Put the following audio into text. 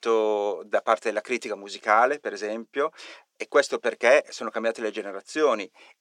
da parte della critica musicale, per esempio e questo perché sono cambiate le generazioni